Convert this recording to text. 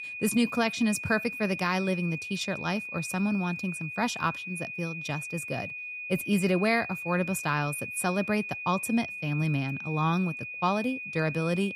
This new collection is perfect for the guy living the t-shirt life or someone wanting some fresh options that feel just as good. It's easy to wear, affordable styles that celebrate the ultimate family man, along with the quality, durability,